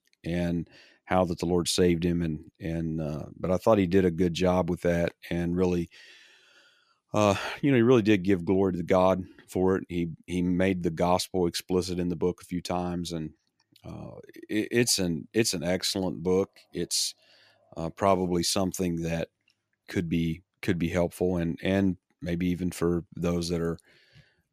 and how that the lord saved him and and uh but i thought he did a good job with that and really uh you know he really did give glory to god for it he he made the gospel explicit in the book a few times and uh, it, it's an, it's an excellent book. It's, uh, probably something that could be, could be helpful. And, and maybe even for those that are